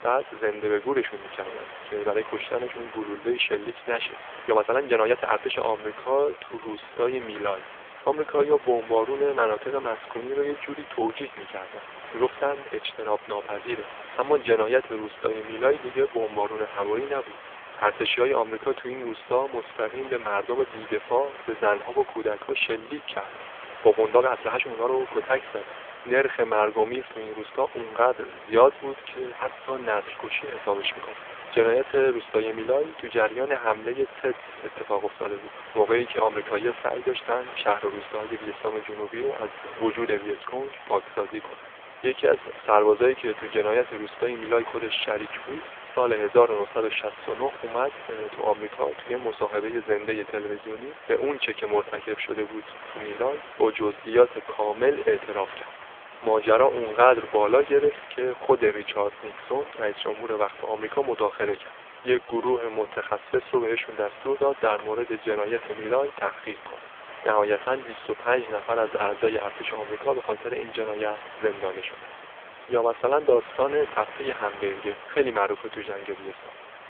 بعد زنده به گورشون میکردند که برای کشتنشون گلوله شلیک نشه یا مثلا جنایت ارتش آمریکا تو روستای میلای آمریکا یا بمبارون مناطق مسکونی را یه جوری توجیه میکردن میگفتن اجتناب ناپذیره اما جنایت روستای میلای دیگه بمبارون هوایی نبود ارتشی های آمریکا تو این روستا مستقیم به مردم بیدفاع به زنها و کودکها شلیک کردند با قنداق اسلحهشون اونا رو کتک زدن نرخ مرگ میر تو این روستا اونقدر زیاد بود که حتی نسلکشی حسابش میکنن جنایت روستای میلای تو جریان حمله تت اتفاق افتاده بود موقعی که آمریکایی‌ها سعی داشتن شهر و روستاهای ویتنام جنوبی رو از وجود ویتکونگ پاکسازی کنند یکی از سربازایی که تو جنایت روستای میلای خودش شریک بود سال 1969 اومد تو آمریکا توی مصاحبه زنده تلویزیونی به اون چه که مرتکب شده بود تو میلای با جزئیات کامل اعتراف کرد ماجرا اونقدر بالا گرفت که خود ریچارد نیکسون رئیس جمهور وقت آمریکا مداخله کرد. یه گروه متخصص رو بهشون دستور داد در مورد جنایت میلای تحقیق کنن. نهایتا 25 نفر از اعضای ارتش آمریکا به خاطر این جنایت زندانی شدن. یا مثلا داستان تپه همبرگر، خیلی معروفه تو جنگ ویتنام.